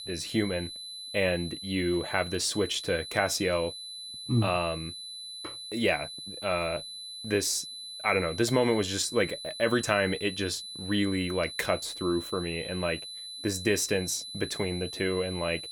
is human, and you have this switch to Cassiel. Mm-hmm. Um, yeah. Uh, this I don't know. This moment was just like every time it just really like cuts through for me, and like this distance between the two, and like